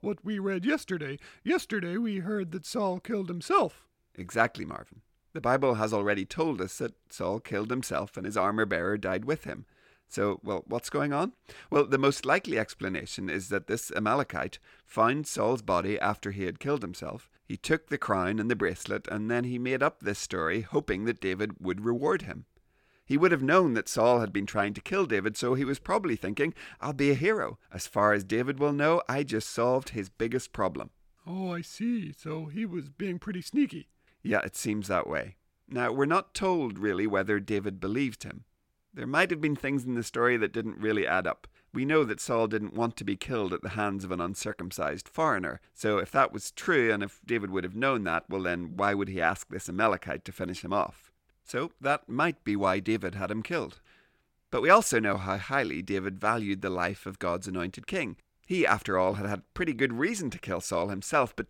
what we read yesterday yesterday we heard that saul killed himself exactly marvin the bible has already told us that saul killed himself and his armor bearer died with him. So, well, what's going on? Well, the most likely explanation is that this Amalekite found Saul's body after he had killed himself. He took the crown and the bracelet, and then he made up this story, hoping that David would reward him. He would have known that Saul had been trying to kill David, so he was probably thinking, I'll be a hero. As far as David will know, I just solved his biggest problem. Oh, I see. So he was being pretty sneaky. Yeah, it seems that way. Now, we're not told, really, whether David believed him. There might have been things in the story that didn't really add up. We know that Saul didn't want to be killed at the hands of an uncircumcised foreigner, so if that was true, and if David would have known that, well then why would he ask this Amalekite to finish him off? So that might be why David had him killed. But we also know how highly David valued the life of God's anointed king. He, after all, had had pretty good reason to kill Saul himself, but